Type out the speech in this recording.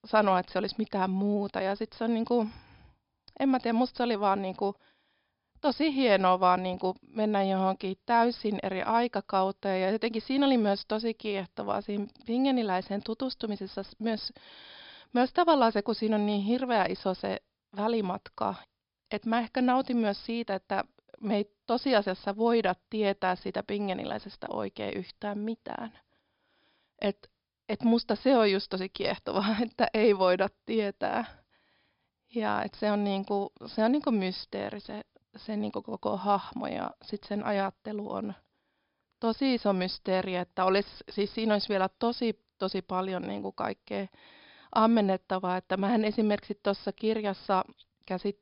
sanoa, että se olisi mitään muuta. Ja sitten se on, niin kuin, en mä tiedä, musta se oli vaan niin kuin, tosi hienoa vaan niin kuin, mennä johonkin täysin eri aikakautta ja jotenkin siinä oli myös tosi kiehtovaa siinä pingeniläiseen tutustumisessa myös, myös tavallaan se, kun siinä on niin hirveä iso se välimatka. että mä ehkä nautin myös siitä, että meitä tosiasiassa voida tietää siitä pingeniläisestä oikein yhtään mitään. Että et musta se on just tosi kiehtovaa, että ei voida tietää. Ja et se on niin kuin niinku mysteeri, se, se niinku koko hahmo, ja sit sen ajattelu on tosi iso mysteeri, että olis, siis siinä olisi vielä tosi, tosi paljon niinku kaikkea ammennettavaa. Että mä esimerkiksi tuossa kirjassa